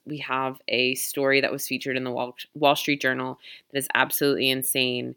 We have a story that was featured in the Wall, Wall Street Journal that is absolutely insane.